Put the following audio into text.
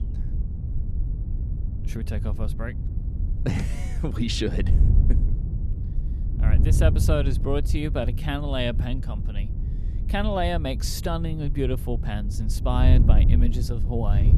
should we take our first break we should alright this episode is brought to you by the canalea pen company canalea makes stunningly beautiful pens inspired by images of hawaii